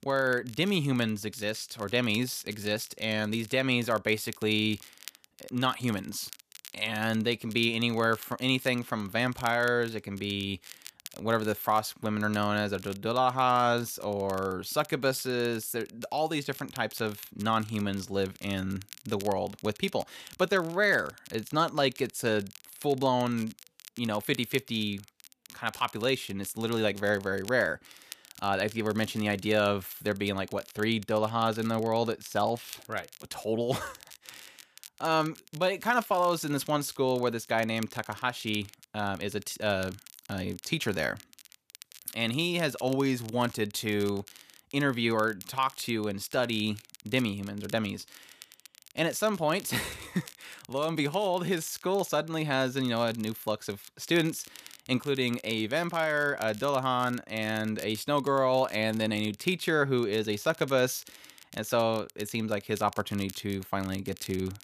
Where demi humans exist or demis exist, and these demis are basically not humans. And they can be anywhere from anything from vampires, it can be whatever the frost women are known as, or, or succubuses. All these different types of non humans live in the world with people. But they're rare. It's not like it's a full blown, you know, 50 50 kind of population. It's literally like very, very rare. I think you were mentioning the idea of there being, like, what, three dolahas in the world itself? Right. A total. um, but it kind of follows in this one school where this guy named Takahashi um, is a, t- uh, a teacher there. And he has always wanted to interview or talk to and study Demi humans or Demis. And at some point, lo and behold, his school suddenly has, you know, a new flux of students. Including a vampire, a Dolahan, and a snow girl, and then a new teacher who is a succubus. And so it seems like his opportunity to finally get to,